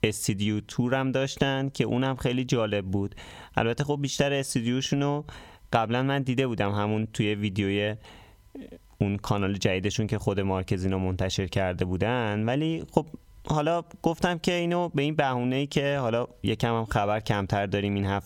استیدیو تورم هم داشتن که اونم خیلی جالب بود البته خب بیشتر استیدیوشون رو قبلا من دیده بودم همون توی ویدیوی اون کانال جدیدشون که خود مارکز اینو منتشر کرده بودن ولی خب حالا گفتم که اینو به این بهونه ای که حالا یکم هم خبر کمتر داریم این